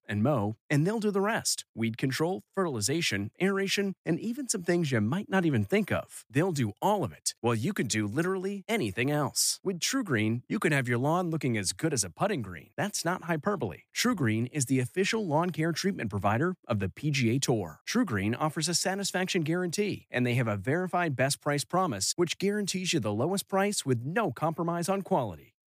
and mow, and they'll do the rest: weed control, fertilization, aeration, and even some things you might not even think of. They'll do all of it, while you can do literally anything else. With True Green, you can have your lawn looking as good as a putting green. That's not hyperbole. True Green is the official lawn care treatment provider of the PGA Tour. True green offers a satisfaction guarantee, and they have a verified best price promise, which guarantees you the lowest price with no compromise on quality.